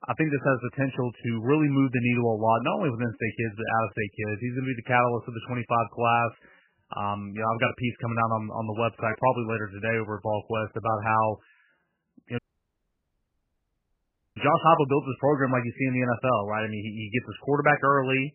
I think this has potential to really move the needle a lot, not only with in-state kids but out-of-state kids. He's going to be the catalyst of the 25 class. Um, you know, I've got a piece coming out on on the website probably later today over at Ball Quest about how, you know, Josh Hoppe builds his program like you see in the NFL, right? I mean, he, he gets his quarterback early,